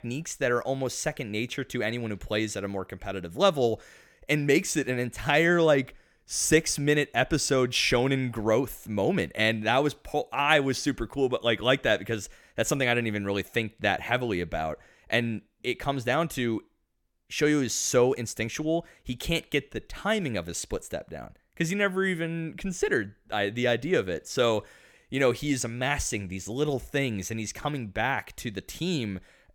that are almost second nature to anyone who plays at a more competitive level and makes it an entire like six minute episode shown in growth moment. And that was, po- I was super cool, but like, like that because that's something I didn't even really think that heavily about. And it comes down to show you is so instinctual. He can't get the timing of his split step down because he never even considered the idea of it. So, you know he's amassing these little things and he's coming back to the team